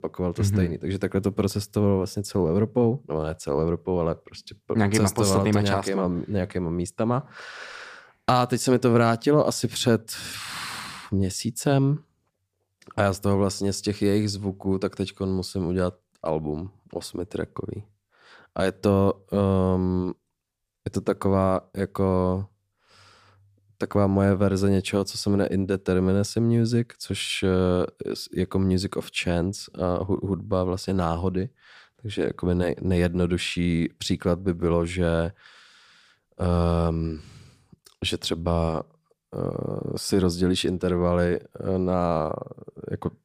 to mm-hmm. stejný. Takže takhle to procestovalo vlastně celou Evropou, no ne celou Evropou, ale prostě to nějakýma to nějakýma, místama. A teď se mi to vrátilo asi před měsícem a já z toho vlastně z těch jejich zvuků, tak teď musím udělat album osmitrackový. A je to, um, je to taková jako taková moje verze něčeho, co se jmenuje indeterminacy music, což je jako music of chance a hudba vlastně náhody. Takže jakoby nejjednodušší příklad by bylo, že um, že třeba uh, si rozdělíš intervaly na, jako